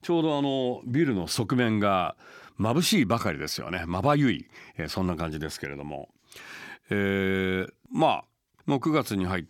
ちょうどあのビルの側面が眩しいばかりですよねまばゆい、えー、そんな感じですけれども、えー、まあもう9月に入